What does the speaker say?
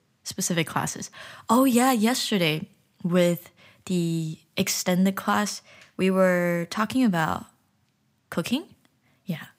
specific classes oh yeah yesterday with the extended class we were talking about cooking yeah